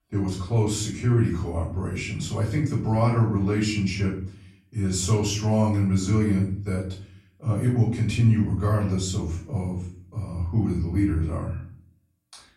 there was close security cooperation. So I think the broader relationship is so strong and resilient that uh, it will continue regardless of, of uh, who the leaders are.